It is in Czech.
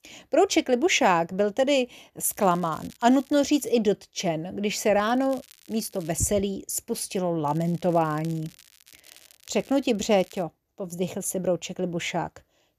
Brouček Libušák byl tedy zklamán a nutno říct i dotčen, když se ráno místo veselí spustilo lamentování. Řeknu ti, Břeťo, povzdychl si Brouček Libušák,